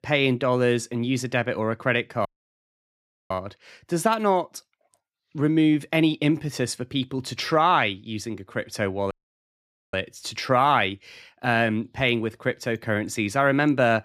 pay in dollars and use a debit or a credit card, does that not? Remove any impetus for people to try using a crypto wallet, to try um, paying with cryptocurrencies? I remember